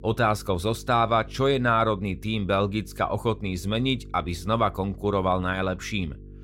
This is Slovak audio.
Otázkou zostáva, čo je národný tým Belgicka ochotný zmeniť, aby znova konkuroval najlepším.